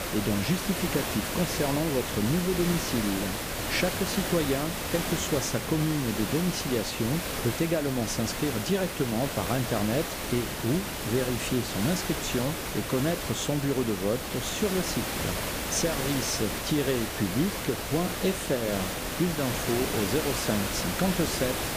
et d'un justificatif concernant votre nouveau domicile. Chaque citoyen, quelle que soit sa commune de domiciliation, peut également s'inscrire directement par Internet et ou vérifier son inscription et connaître son bureau de vote sur le site. service-public.fr Plus d'infos au 05 57